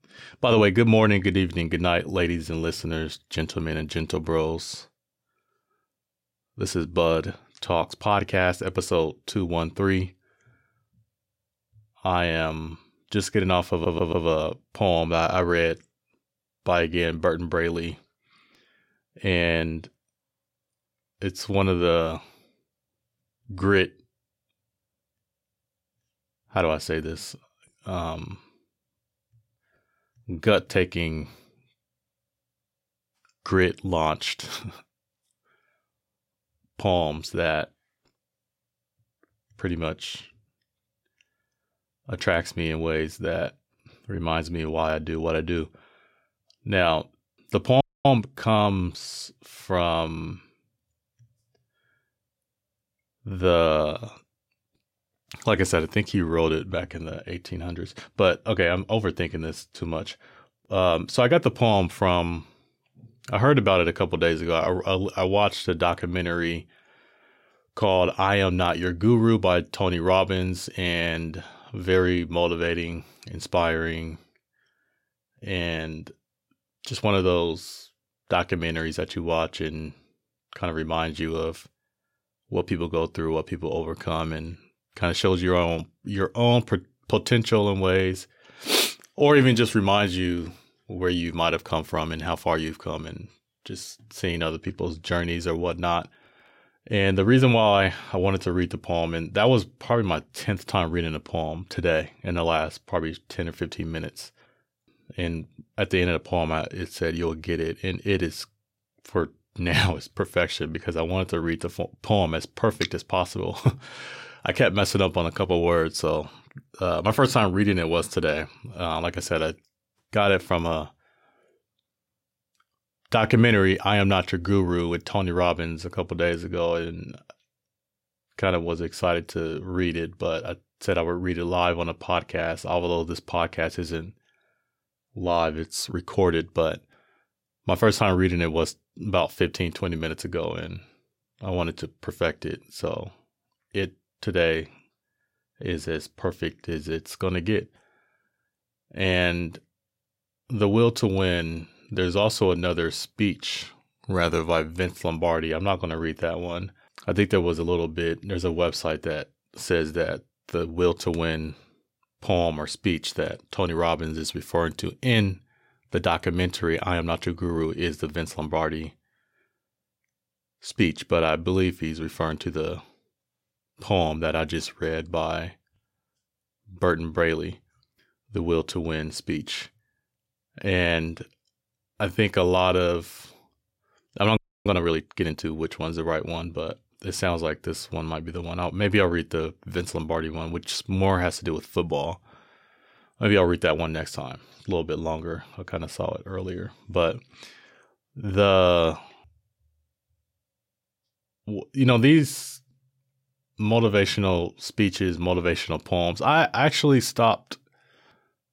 by the way, good morning, good evening, good night, ladies and listeners, gentlemen and gentle bros. This is Bud Talks Podcast, episode 213. I am just getting off of a poem that I read by, again, Burton Braley and it's one of the grit how do i say this um gut-taking grit launched palms that pretty much attracts me in ways that reminds me why i do what i do now the poem comes from the like i said i think he wrote it back in the 1800s but okay i'm overthinking this too much um, so i got the poem from i heard about it a couple of days ago I, I, I watched a documentary called i am not your guru by tony robbins and very motivating inspiring and just one of those documentaries that you watch and kind of reminds you of what people go through, what people overcome and kind of shows your own your own potential in ways or even just reminds you where you might have come from and how far you've come and just seeing other people's journeys or whatnot. And the reason why I wanted to read the poem and that was probably my 10th time reading a poem today in the last probably 10 or 15 minutes and at the end of the poem I, it said you'll get it and it is for now it's perfection because i wanted to read the fo- poem as perfect as possible i kept messing up on a couple words so uh, my first time reading it was today uh, like i said i got it from a documentary i am not your guru with tony robbins a couple of days ago and kind of was excited to read it but i said i would read it live on a podcast although this podcast isn't Live, it's recorded, but my first time reading it was about 15 20 minutes ago, and I wanted to perfect it. So, it today is as perfect as it's gonna get. And the will to win, there's also another speech rather by Vince Lombardi. I'm not gonna read that one. I think there was a little bit, there's a website that says that the will to win. Poem or speech that Tony Robbins is referring to in the documentary I Am Not Your Guru is the Vince Lombardi speech, but I believe he's referring to the poem that I just read by Burton Braley, the Will to Win speech. And I think a lot of, I'm not going to really get into which one's the right one, but it sounds like this one might be the one. I'll, maybe I'll read the Vince Lombardi one, which more has to do with football. Maybe I'll read that one next time. A little bit longer. I kind of saw it earlier, but the you know these motivational speeches, motivational poems. I actually stopped.